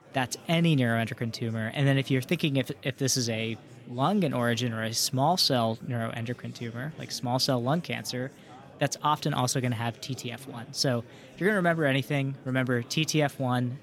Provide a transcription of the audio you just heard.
that's any neuroendocrine tumor and then if you're thinking if, if this is a lung in origin or a small cell neuroendocrine tumor like small cell lung cancer that's often also going to have ttf1 so if you're going to remember anything remember ttf1